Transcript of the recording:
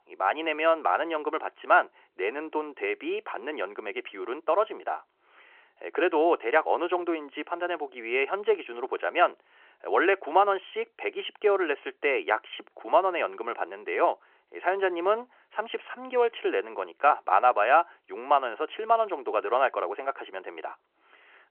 많이 내면 많은 연금을 받지만 내는 돈 대비 받는 연금액의 비율은 떨어집니다. 그래도 대략 어느 정도인지 판단해 보기 위해 현재 기준으로 보자면, 원래 9만원씩 120개월을 냈을 때약 19만원의 연금을 받는데요. 사연자님은 33개월 치를 내는 거니까 많아 봐야 6만원에서 7만원 정도가 늘어날 거라고 생각하시면 됩니다.